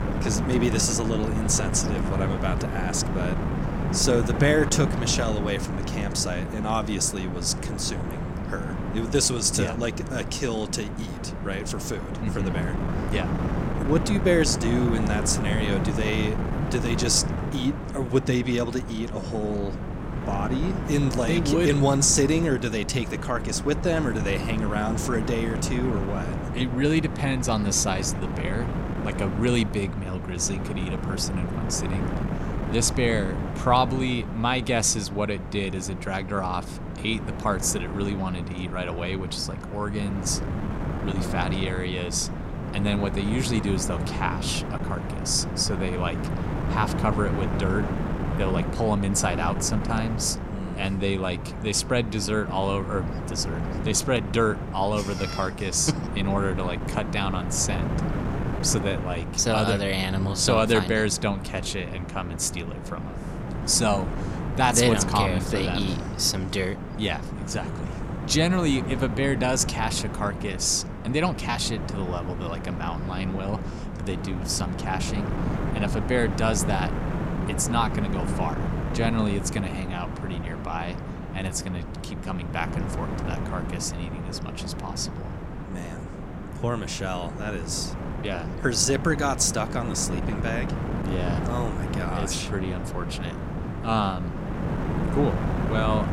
because maybe this is a little insensitive, what I'm about to ask, but so the bear took Michelle away from the campsite and obviously was consuming her. It, this was to yeah. like a kill to eat, right, for food mm-hmm. for the bear. Yeah. What do bears do in that scenario? Do they do they just eat, or would they be able to eat a whole body in like in one sitting, or do they take the carcass with them, or do they hang around for a day or two, or what? It really depends on the size of the bear. Like a really big male grizzly could eat a person in one sitting. This bear probably my guess is what it did is it dragged her off, ate the parts that it really wanted to eat right away, which is like organs, really fatty areas. And then what they usually do is they'll cache a carcass. So they like half cover it with dirt. They'll like pull them inside out sometimes. Mm. And they like they spread dessert all over or dessert. They spread dirt all over the carcass in order to like cut down on scent so that like so other, other animals so other bears it. don't catch it and come and steal it from them so that's they what's don't common care if for they them. eat some dirt yeah exactly mm. generally if a bear does cache a carcass and they don't cache it to the level that like a mountain lion will but they do some caching and if a bear does that it's not going to go far generally it's going to hang out pretty nearby and it's going to keep coming back and forth to that carcass and eating as much as possible man poor michelle that is yeah. Her zipper got stuck on the sleeping bag. Yeah. Oh my gosh. It's pretty unfortunate. Um cool. Well,